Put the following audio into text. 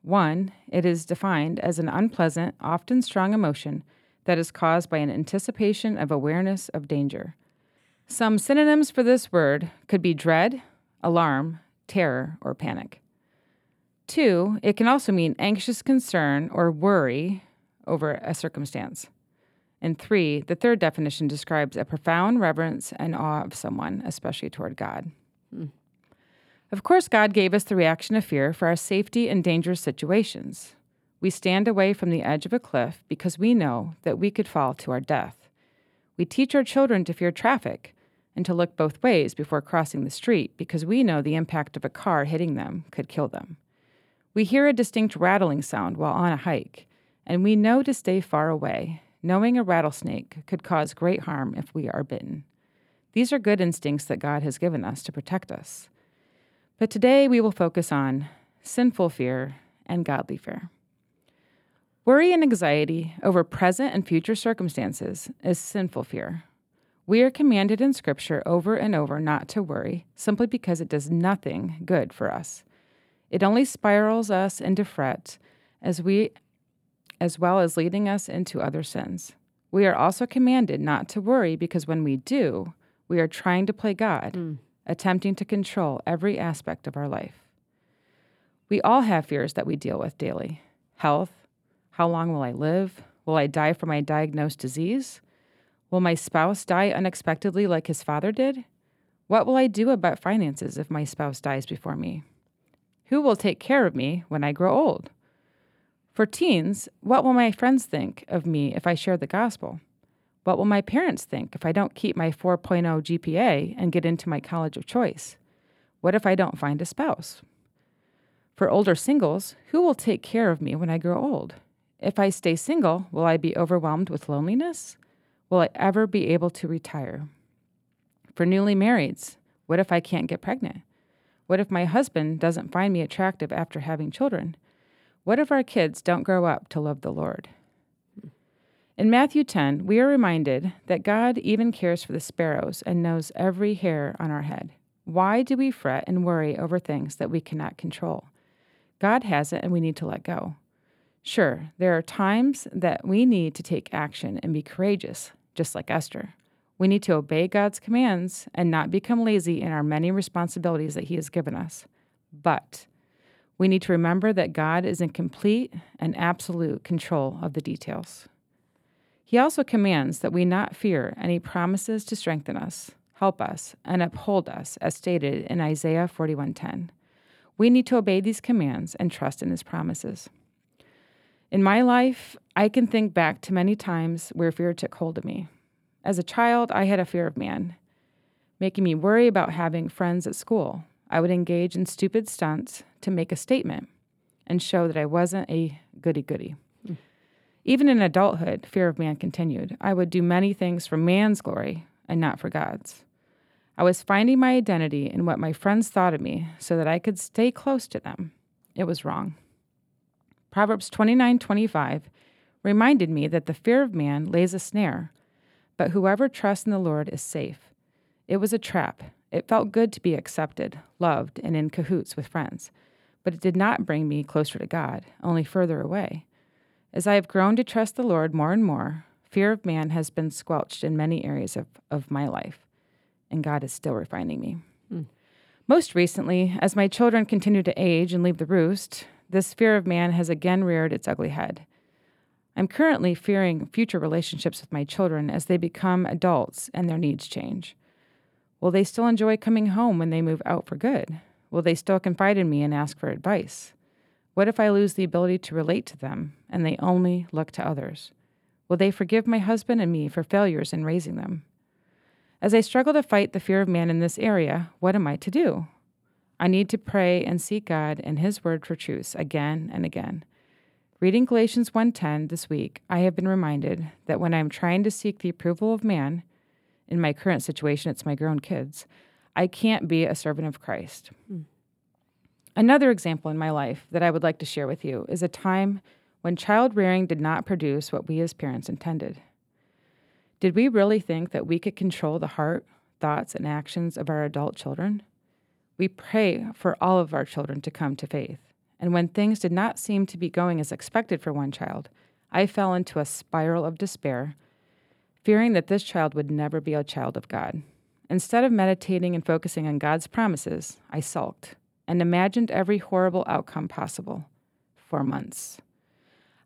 One, it is defined as an unpleasant, often strong emotion that is caused by an anticipation of awareness of danger. Some synonyms for this word could be dread, alarm, terror, or panic. Two, it can also mean anxious concern or worry over a circumstance. And three, the third definition describes a profound reverence and awe of someone, especially toward God. Mm. Of course, God gave us the reaction of fear for our safety in dangerous situations. We stand away from the edge of a cliff because we know that we could fall to our death. We teach our children to fear traffic and to look both ways before crossing the street because we know the impact of a car hitting them could kill them. We hear a distinct rattling sound while on a hike, and we know to stay far away, knowing a rattlesnake could cause great harm if we are bitten. These are good instincts that God has given us to protect us. But today we will focus on sinful fear and godly fear. Worry and anxiety over present and future circumstances is sinful fear. We are commanded in Scripture over and over not to worry simply because it does nothing good for us. It only spirals us into fret as we as well as leading us into other sins. We are also commanded not to worry because when we do, we are trying to play God, mm. attempting to control every aspect of our life. We all have fears that we deal with daily. Health, how long will I live? Will I die from my diagnosed disease? Will my spouse die unexpectedly like his father did? What will I do about finances if my spouse dies before me? Who will take care of me when I grow old? For teens, what will my friends think of me if I share the gospel? What will my parents think if I don't keep my 4.0 GPA and get into my college of choice? What if I don't find a spouse? For older singles, who will take care of me when I grow old? If I stay single, will I be overwhelmed with loneliness? Will I ever be able to retire? For newly marrieds, what if I can't get pregnant? What if my husband doesn't find me attractive after having children? What if our kids don't grow up to love the Lord? In Matthew 10, we are reminded that God even cares for the sparrows and knows every hair on our head. Why do we fret and worry over things that we cannot control? God has it and we need to let go. Sure, there are times that we need to take action and be courageous, just like Esther we need to obey god's commands and not become lazy in our many responsibilities that he has given us but we need to remember that god is in complete and absolute control of the details. he also commands that we not fear and he promises to strengthen us help us and uphold us as stated in isaiah forty one ten we need to obey these commands and trust in his promises in my life i can think back to many times where fear took hold of me as a child i had a fear of man making me worry about having friends at school i would engage in stupid stunts to make a statement and show that i wasn't a goody goody. Mm. even in adulthood fear of man continued i would do many things for man's glory and not for god's i was finding my identity in what my friends thought of me so that i could stay close to them it was wrong proverbs twenty nine twenty five reminded me that the fear of man lays a snare. But whoever trusts in the Lord is safe. It was a trap. It felt good to be accepted, loved, and in cahoots with friends. But it did not bring me closer to God, only further away. As I have grown to trust the Lord more and more, fear of man has been squelched in many areas of, of my life. And God is still refining me. Mm. Most recently, as my children continue to age and leave the roost, this fear of man has again reared its ugly head. I'm currently fearing future relationships with my children as they become adults and their needs change. Will they still enjoy coming home when they move out for good? Will they still confide in me and ask for advice? What if I lose the ability to relate to them and they only look to others? Will they forgive my husband and me for failures in raising them? As I struggle to fight the fear of man in this area, what am I to do? I need to pray and seek God and His word for truth again and again reading galatians 1.10 this week i have been reminded that when i am trying to seek the approval of man in my current situation it's my grown kids i can't be a servant of christ. Mm. another example in my life that i would like to share with you is a time when child rearing did not produce what we as parents intended did we really think that we could control the heart thoughts and actions of our adult children we pray for all of our children to come to faith. And when things did not seem to be going as expected for one child, I fell into a spiral of despair, fearing that this child would never be a child of God. Instead of meditating and focusing on God's promises, I sulked and imagined every horrible outcome possible for months.